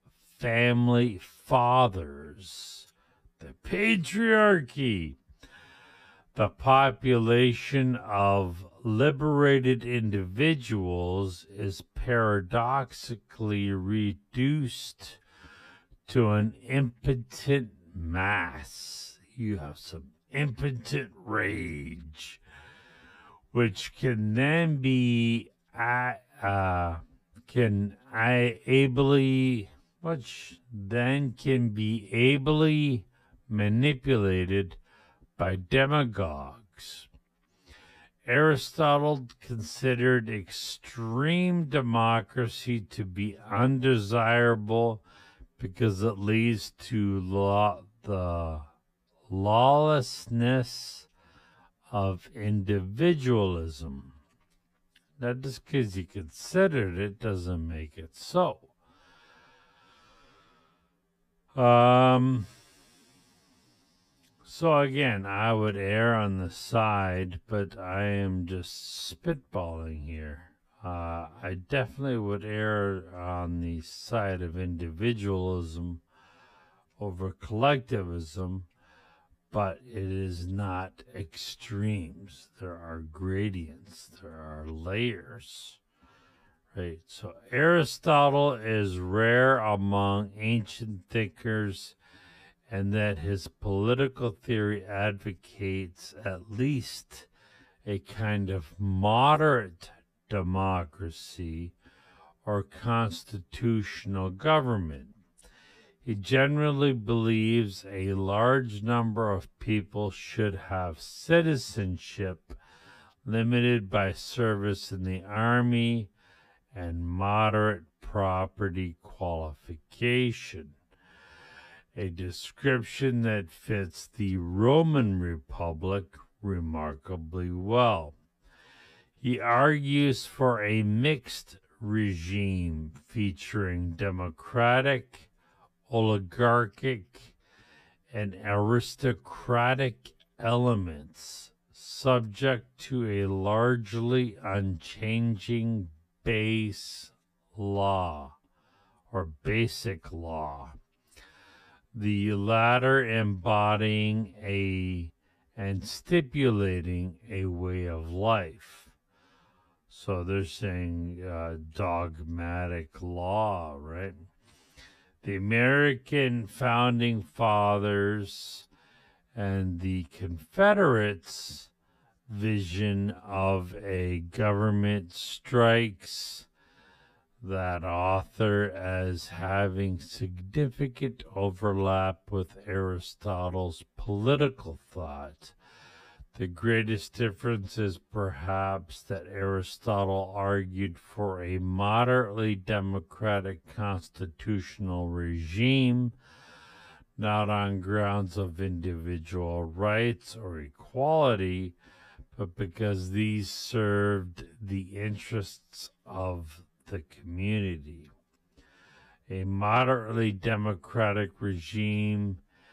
family fathers, the patriarchy, the population of liberated individuals is paradoxically reduced to an impotent mass you have some impotent rage which can then be uh can i ably, much then can be ably manipulated by demagogues aristotle considered extreme democracy to be undesirable because it leads to law, the lawlessness of individualism not just because he considered it doesn't make it so um so again, I would err on the side, but I am just spitballing here. Uh, I definitely would err on the side of individualism over collectivism, but it is not extremes. There are gradients, there are layers right So Aristotle is rare among ancient thinkers, and that his political theory advocates at least a kind of moderate democracy or constitutional government. He generally believes a large number of people should have citizenship limited by service in the army and moderate property qualification a description that fits the Roman Republic remarkably well he argues for a mixed regime featuring democratic oligarchic and aristocratic elements subject to a largely unchanging base law or basic law the latter embodying a and stipulating a way of life so they're saying uh, dogmatic law right the american founding fathers and the confederates vision of a government strikes that author as having significant overlap with aristotle's political thought the greatest difference is perhaps that aristotle argued for a moderately democratic constitutional regime not on grounds of individual rights or equality but because these served the interests of the community. a moderately democratic regime